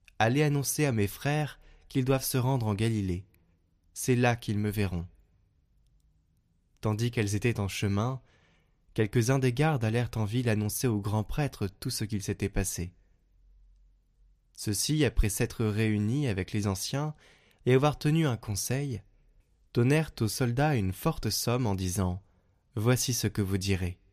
Allez annoncer à mes frères qu'ils doivent se rendre en Galilée. C'est là qu'ils me verront. Tandis qu'elles étaient en chemin, quelques-uns des gardes allèrent en ville annoncer au grand prêtre tout ce qu'il s'était passé. Ceux-ci, après s'être réunis avec les anciens et avoir tenu un conseil, donnèrent aux soldats une forte somme en disant Voici ce que vous direz.